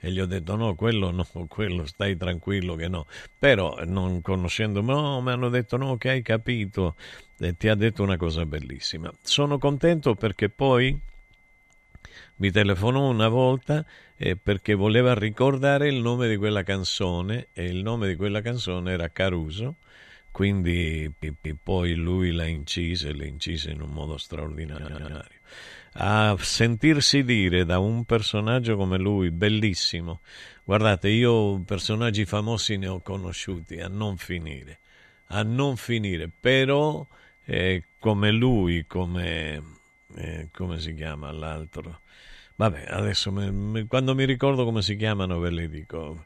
E gli ho detto: No, quello no, quello. Stai tranquillo che no. Però, non conoscendo, no, mi hanno detto: No, che hai capito. E ti ha detto una cosa bellissima. Sono contento perché poi. Mi telefonò una volta eh, perché voleva ricordare il nome di quella canzone, e il nome di quella canzone era Caruso. Quindi, poi lui la incise. E l'ha incise in un modo straordinario, a sentirsi dire da un personaggio come lui: bellissimo, guardate, io personaggi famosi ne ho conosciuti a non finire, a non finire, però, eh, come lui, come, eh, come si chiama l'altro. Vabbè, adesso me, me, quando mi ricordo come si chiamano, ve le dico.